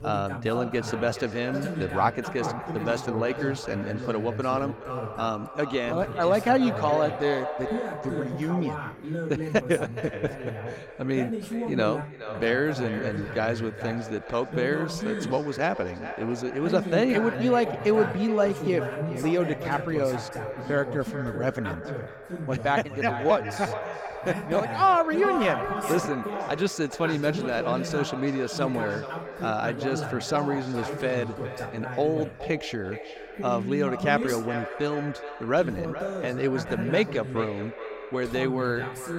Um, Dylan gets the best of him. The Rockets gets the best of the Lakers, and, and put a whooping on him. Um, again, I like, I like how you call it the, the, the reunion. I mean, you know, bears and, and guys with things that poke bears. That's what was happening. It was it was a thing. It would be like it would be like if Leo DiCaprio's character from The Revenant went back into the woods you're like oh a reunion listen i just it's funny you mentioned that on social media somewhere uh, i just for some reason was fed an old picture of leo dicaprio when he filmed the revenant and it was the makeup room where they were